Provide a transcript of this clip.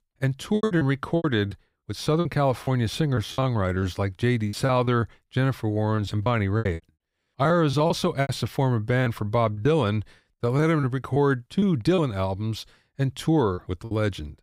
and toured and recorded with Southern California singer-songwriters like J.D. Souther, Jennifer Warrens, and Bonnie Raitt. Ira has also asked to form a band for Bob Dylan that led him to record two Dylan albums and tour with the legend.